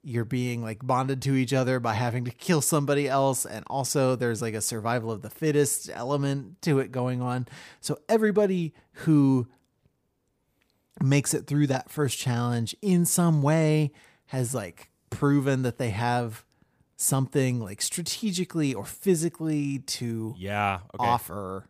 you're being like bonded to each other by having to kill somebody else and also there's like a survival of the fittest element to it going on so everybody who makes it through that first challenge in some way has like proven that they have something like strategically or physically to yeah okay. offer